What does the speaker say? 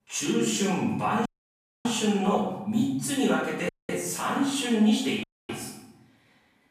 中春、晩春の3つに分けて三春にしています